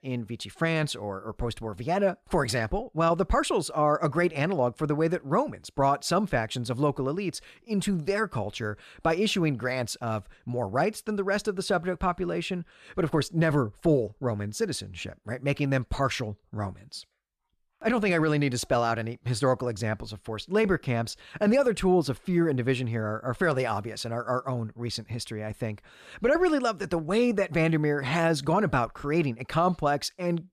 in Vichy, France, or, or post war Vienna. For example, while well, the partials are a great analog for the way that Romans brought some factions of local elites into their culture by issuing grants of more rights than the rest of the subject population, but of course, never full Roman citizenship, right? Making them partial Romans. I don't think I really need to spell out any historical examples of forced labor camps, and the other tools of fear and division here are, are fairly obvious in our, our own recent history, I think. But I really love that the way that Vandermeer has gone about creating a complex and